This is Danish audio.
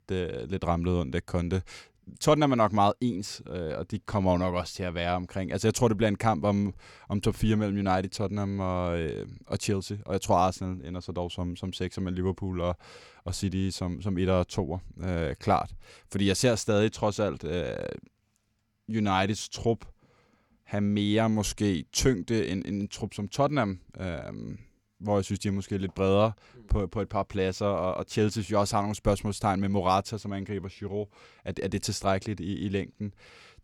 øh, lidt ramlede under det lidt konde Tottenham er man nok meget ens, øh, og de kommer jo nok også til at være omkring. Altså jeg tror det bliver en kamp om om top 4 mellem United, Tottenham og, øh, og Chelsea. Og jeg tror Arsenal ender så dog som som 6, Liverpool og og City som som 1 og 2, øh, klart. Fordi jeg ser stadig trods alt øh, Uniteds trup have mere måske tyngde end, end en trup som Tottenham, øh, hvor jeg synes, de er måske lidt bredere på, på et par pladser, og Tjællis også har nogle spørgsmålstegn med Morata, som angriber Giroud. at er, er det er tilstrækkeligt i, i længden.